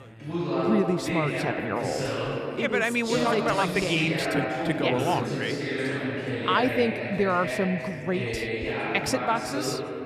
really smart 7 year old. Yeah, it but is, I mean we're talking about like the game. games to to go yes. along, right? So, I think there are some great exit boxes